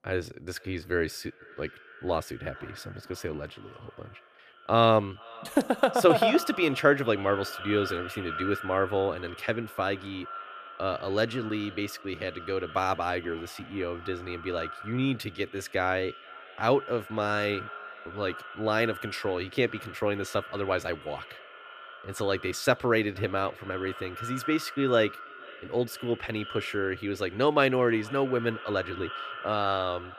I just, this, hes very like lawsuit happy, so I'm just gonna say allegedly a whole bunch. Um, so he used to be in charge of like Marvel Studios and everything to do with Marvel, and then Kevin Feige uh, allegedly basically had to go to Bob Iger, the CEO of Disney, and be like, "You need to get this guy out of my like line of control. He can't be controlling this stuff. Otherwise, I walk." And so, like, they separated him out from everything because he's basically like an old school penny pusher. He was like, no minorities, no women, allegedly. Um,